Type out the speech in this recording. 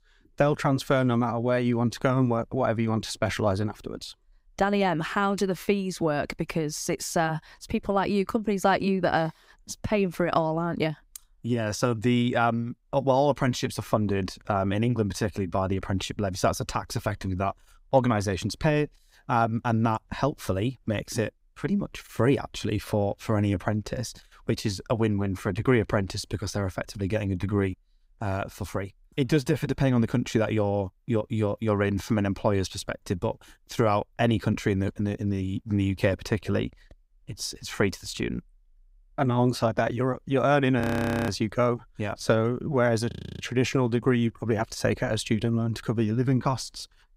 they'll transfer no matter where you want to go and what whatever you want to specialise in afterwards. Danny M, how do the fees work? Because it's uh, it's people like you, companies like you, that are paying for it all, aren't you? Yeah. So the um, well, all apprenticeships are funded um, in England, particularly by the apprenticeship levy. So that's a tax effectively that organisations pay, um, and that helpfully makes it pretty much free actually for, for any apprentice. Which is a win-win for a degree apprentice because they're effectively getting a degree uh, for free. It does differ depending on the country that you're you're you're, you're in from an employer's perspective, but throughout any country in the, in the in the in the UK particularly, it's it's free to the student. And alongside that, you're you're earning as you go. Yeah. So whereas a traditional degree, you probably have to take out a student loan to cover your living costs.